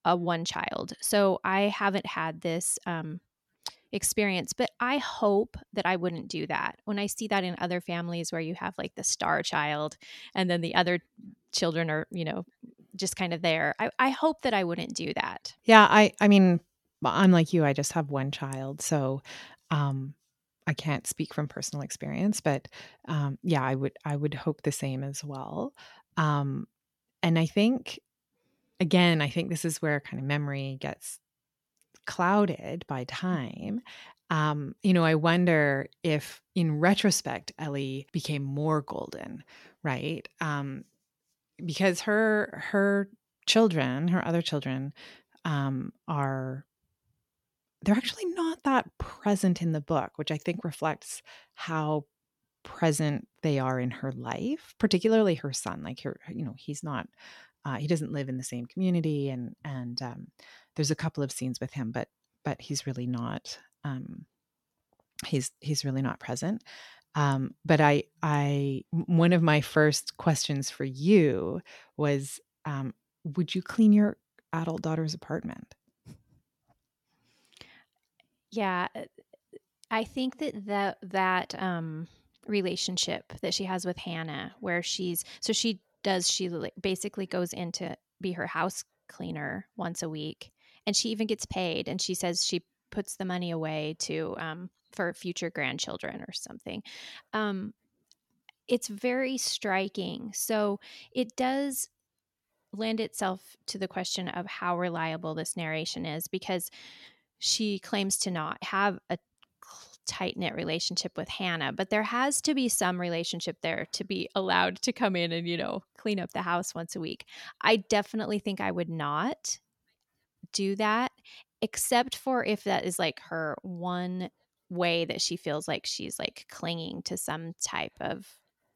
a one child so i haven't had this um, experience but i hope that i wouldn't do that when i see that in other families where you have like the star child and then the other children are you know just kind of there i, I hope that i wouldn't do that yeah I, I mean i'm like you i just have one child so um, i can't speak from personal experience but um, yeah i would i would hope the same as well um, and i think again i think this is where kind of memory gets clouded by time um you know i wonder if in retrospect ellie became more golden right um because her her children her other children um are they're actually not that present in the book which i think reflects how present they are in her life particularly her son like her you know he's not uh he doesn't live in the same community and and um there's a couple of scenes with him, but but he's really not um, he's he's really not present. Um, but I I one of my first questions for you was, um, would you clean your adult daughter's apartment? Yeah, I think that the, that that um, relationship that she has with Hannah, where she's so she does she basically goes in to be her house cleaner once a week. And she even gets paid, and she says she puts the money away to um, for future grandchildren or something. Um, it's very striking. So it does lend itself to the question of how reliable this narration is, because she claims to not have a tight knit relationship with Hannah, but there has to be some relationship there to be allowed to come in and you know clean up the house once a week. I definitely think I would not do that except for if that is like her one way that she feels like she's like clinging to some type of